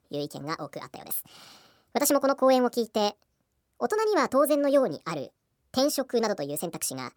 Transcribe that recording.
うう意見が多くあったようです私もこの講演を聞いて大人には当然のようにある転職などという選択肢が